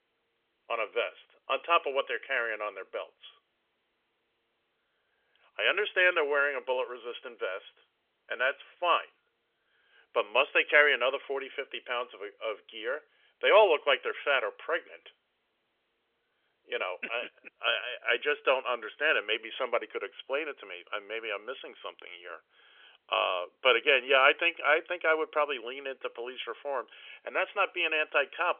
on a vest on top of what they're carrying on their belts? I understand they're wearing a bullet resistant vest, and that's fine, but must they carry another 40 50 pounds of, of gear? They all look like they're fat or pregnant. You know, I, I, I just don't understand it. Maybe somebody could explain it to me. I, maybe I'm missing something here. Uh, but again yeah i think i think i would probably lean into police reform and that's not being anti-cop